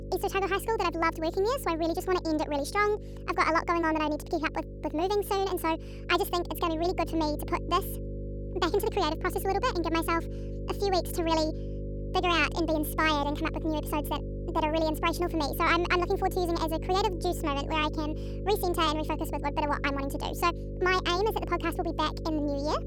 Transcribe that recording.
East Otago High School that I've loved working there, so I really just want to end it really strong. I've got a lot going on that I need to keep up with with moving soon. And so I just think it's gonna be really good for me to put this back into the creative process a little bit and give myself a few weeks to really figure out and be inspired and come up with new episodes that that are really inspirational for me. So I'm I'm looking forward to using it as a creative juice moment where I can Recenter and refocus with what bit of what I'm wanting to do. So, my aim is that the podcast will be back in the new year.